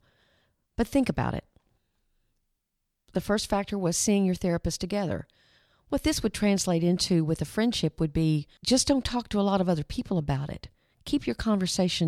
but think about it. The first factor was seeing your therapist together. What this would translate into with a friendship would be just don't talk to a lot of other people about it. Keep your